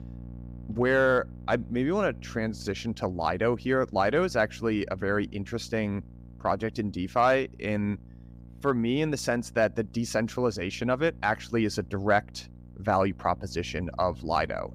Where I maybe want to transition to Lido here. Lido is actually a very interesting project in DeFi in for me in the sense that the decentralization of it actually is a direct value proposition of Lido.